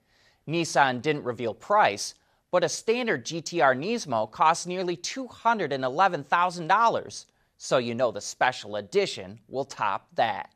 Nissan didn't reveal price, but a standard GTR Nismo costs nearly $211,000. So you know the special edition will top that.